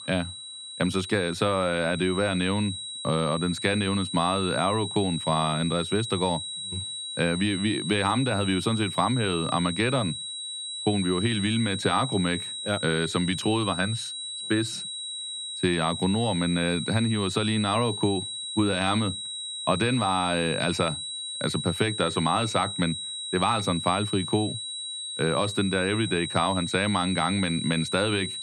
Jamen, så, skal, så er det jo værd at nævne, og den skal nævnes meget, auro fra Andreas Vestergaard. Mm. Uh, vi, vi, ved ham, der havde vi jo sådan set fremhævet armageddon konen vi var helt vilde med, til AgroMech, ja. uh, som vi troede var hans spids til Agronor, men uh, han hiver så lige en auro ud af ærmet, og den var uh, altså, altså perfekt, der så altså meget sagt, men det var altså en fejlfri ko. Uh, også den der Everyday Cow, han sagde mange gange, men, men stadigvæk,